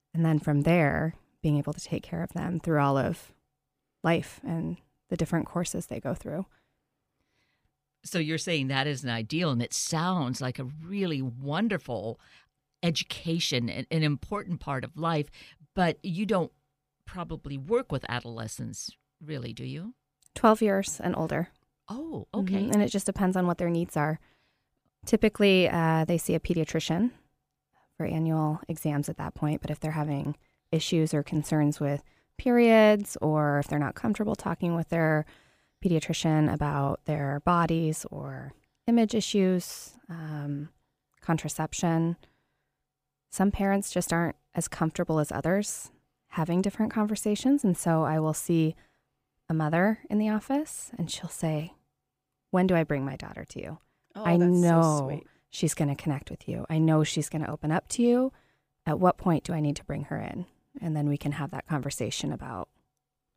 and then from there, being able to take care of them through all of life and the different courses they go through. So you're saying that is an ideal, and it sounds like a really wonderful education and an important part of life, but you don't. Probably work with adolescents, really, do you? 12 years and older. Oh, okay. Mm-hmm. And it just depends on what their needs are. Typically, uh, they see a pediatrician for annual exams at that point, but if they're having issues or concerns with periods, or if they're not comfortable talking with their pediatrician about their bodies or image issues, um, contraception, some parents just aren't as comfortable as others. Having different conversations. And so I will see a mother in the office and she'll say, When do I bring my daughter to you? Oh, I know so she's going to connect with you. I know she's going to open up to you. At what point do I need to bring her in? And then we can have that conversation about